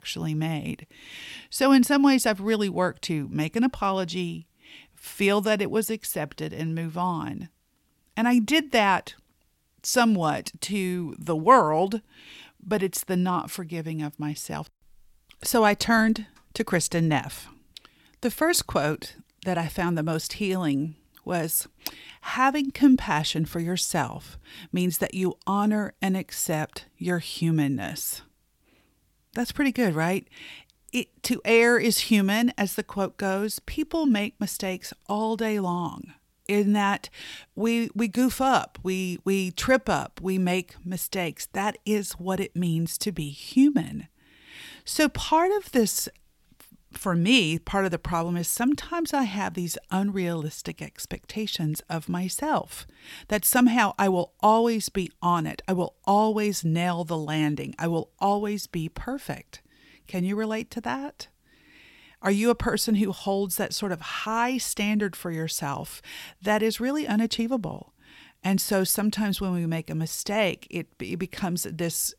made. So, in some ways, I've really worked to make an apology, feel that it was accepted, and move on. And I did that somewhat to the world, but it's the not forgiving of myself. So, I turned to Kristen Neff. The first quote that I found the most healing was having compassion for yourself means that you honor and accept your humanness that's pretty good right. It, to err is human as the quote goes people make mistakes all day long in that we we goof up we we trip up we make mistakes that is what it means to be human so part of this. For me, part of the problem is sometimes I have these unrealistic expectations of myself that somehow I will always be on it. I will always nail the landing. I will always be perfect. Can you relate to that? Are you a person who holds that sort of high standard for yourself that is really unachievable? And so sometimes when we make a mistake, it becomes this